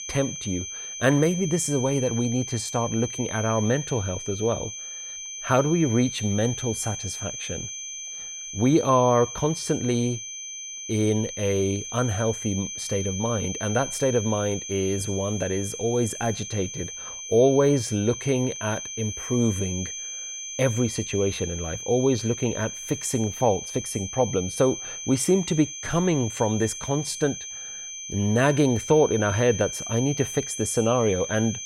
tempt you and maybe this is a way that we need to start looking at our mental health as well how do we reach mental satisfaction we are constantly in a unhealthy state of mind and that state of mind is one that is always agitated always looking at improving every situation in life always looking at fixing faults fixing problems so we seem to be coming from this constant mm-hmm. nagging thought in our head that's i need to fix this scenario and